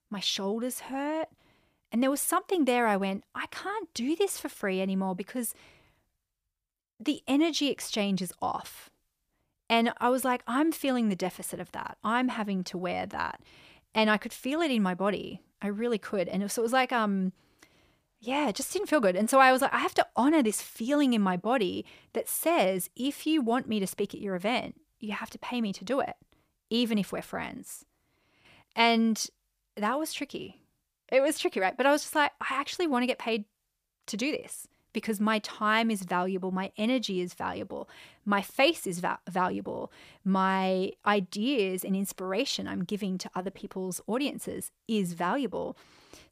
my shoulders hurt. And there was something there I went, I can't do this for free anymore because the energy exchange is off. And I was like, I'm feeling the deficit of that. I'm having to wear that. And I could feel it in my body. I really could. And so it was like, um, yeah, it just didn't feel good. And so I was like, I have to honor this feeling in my body that says, if you want me to speak at your event, you have to pay me to do it, even if we're friends. And that was tricky. It was tricky, right? But I was just like, I actually want to get paid to do this because my time is valuable, my energy is valuable, my face is va- valuable, my ideas and inspiration I'm giving to other people's audiences is valuable.